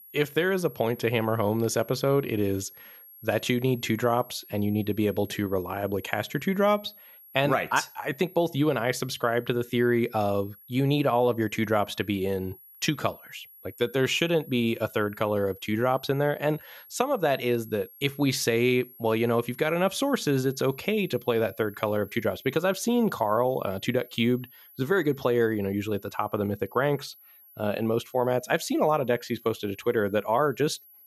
if there is a point to hammer home this episode, it is that you need two drops and you need to be able to reliably cast your two drops. And right. I, I think both you and I subscribe to the theory of you need all of your two drops to be in. Two colors, like that, there shouldn't be a third color of two drops in there. And some of that is that if we say, well, you know, if you've got enough sources, it's okay to play that third color of two drops. Because I've seen Carl, uh, two duck cubed, is a very good player, you know, usually at the top of the mythic ranks uh, in most formats. I've seen a lot of decks he's posted to Twitter that are just